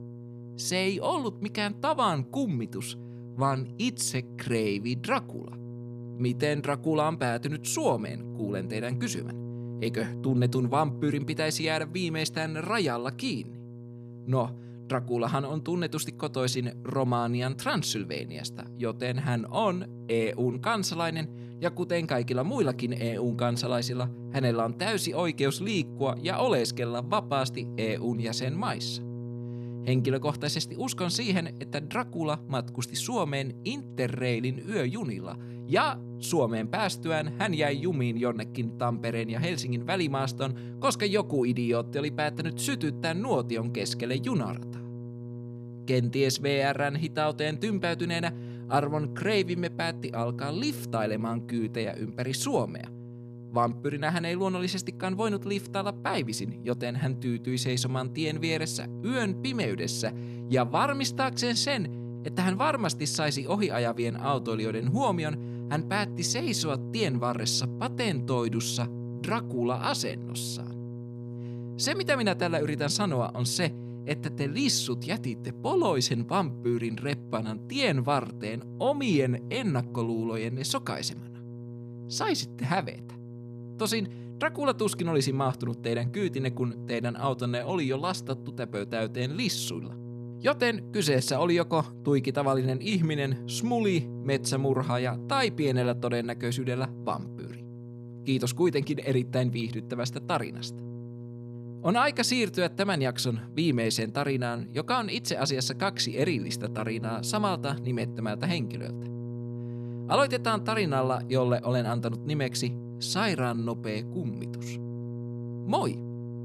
Se ei ollut mikään tavan kummitus, vaan itse kreivi Drakula. Miten Drakula on päätynyt Suomeen, kuulen teidän kysymän. Eikö tunnetun vampyyrin pitäisi jäädä viimeistään rajalla kiinni? No, Drakulahan on tunnetusti kotoisin Romaanian Transsylveniasta, joten hän on EU-kansalainen! Ja kuten kaikilla muillakin EU-kansalaisilla, hänellä on täysi oikeus liikkua ja oleskella vapaasti EU-jäsenmaissa. Henkilökohtaisesti uskon siihen, että Dracula matkusti Suomeen Interreilin yöjunilla! Ja! Suomeen päästyään hän jäi jumiin jonnekin Tampereen ja Helsingin välimaaston, koska joku idiootti oli päättänyt sytyttää nuotion keskelle junarataa. Kenties VRn hitauteen tympäytyneenä arvon kreivimme päätti alkaa liftailemaan kyytejä ympäri Suomea. Vampyrinä hän ei luonnollisestikaan voinut liftailla päivisin, joten hän tyytyi seisomaan tien vieressä yön pimeydessä ja varmistaakseen sen, että hän varmasti saisi ohiajavien autoilijoiden huomion, hän päätti seisoa tien varressa patentoidussa Dracula-asennossaan. Se, mitä minä tällä yritän sanoa, on se, että te lissut jätitte poloisen vampyyrin reppanan tien varteen omien ennakkoluulojenne sokaisemana. Saisitte hävetä. Tosin Dracula tuskin olisi mahtunut teidän kyytinne, kun teidän autonne oli jo lastattu täpöytäyteen lissuilla. Joten kyseessä oli joko tuiki tavallinen ihminen, smuli, metsämurhaaja tai pienellä todennäköisyydellä vampyyri. Kiitos kuitenkin erittäin viihdyttävästä tarinasta. On aika siirtyä tämän jakson viimeiseen tarinaan, joka on itse asiassa kaksi erillistä tarinaa samalta nimettömältä henkilöltä. Aloitetaan tarinalla, jolle olen antanut nimeksi Sairaan nopea kummitus. Moi!